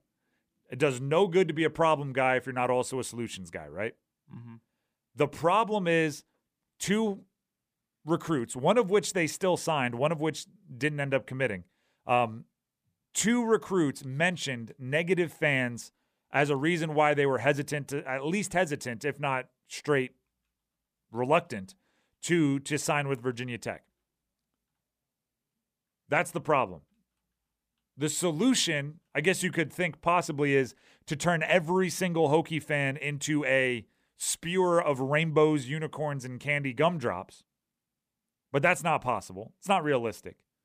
It does no good to be a problem guy if you're not also a solutions guy, right? Mm-hmm. The problem is two recruits, one of which they still signed, one of which didn't end up committing. Um, two recruits mentioned negative fans as a reason why they were hesitant, to, at least hesitant if not straight, reluctant to, to sign with virginia tech. that's the problem. the solution, i guess you could think possibly, is to turn every single hokey fan into a spewer of rainbows, unicorns, and candy gumdrops. But that's not possible. It's not realistic.